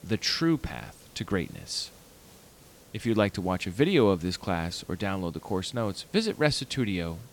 the true path to greatness. If you'd like to watch a video of this class or download the course notes, visit